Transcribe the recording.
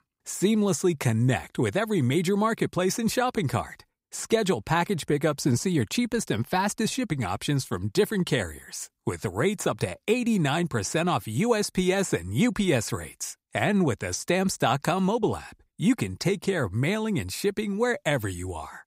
seamlessly connect with every major marketplace and shopping cart. Schedule package pickups and see your cheapest and fastest shipping options from different carriers. With rates up to 89% off USPS and UPS rates. And with the Stamps.com mobile app, you can take care of mailing and shipping wherever you are.